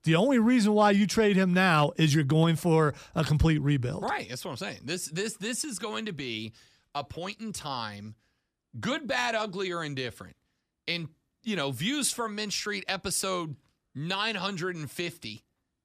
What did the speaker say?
The only reason why you trade him now is you're going for a complete rebuild. Right. That's what I'm saying. This this this is going to be a point in time, good, bad, ugly, or indifferent. In you know, views from Mint Street episode 950